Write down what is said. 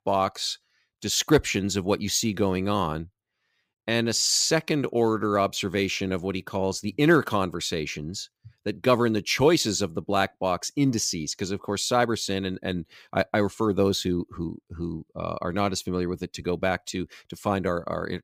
box descriptions of what you see going on. And a second-order observation of what he calls the inner conversations that govern the choices of the black box indices, because of course, Cybersyn, and, and I, I refer those who, who, who uh, are not as familiar with it to go back to to find our, our